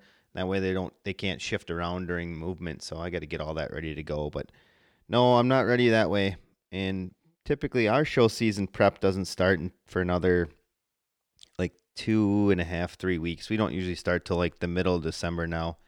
that way they don't they can't shift around during movement so i got to get all that ready to go but no i'm not ready that way and typically our show season prep doesn't start for another like two and a half three weeks we don't usually start till like the middle of december now